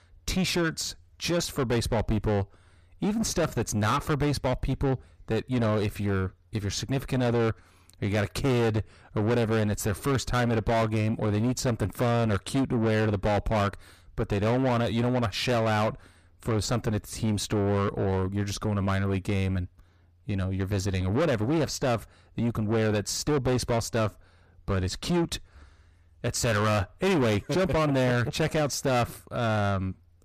t-shirts just for baseball people even stuff that's not for baseball people that you know if you're if you're significant other or you got a kid or whatever and it's their first time at a ball game or they need something fun or cute to wear to the ballpark but they don't want to you don't want to shell out for something at the team store or you're just going to minor league game and you know you're visiting or whatever we have stuff that you can wear that's still baseball stuff but it's cute et cetera. anyway jump on there check out stuff um,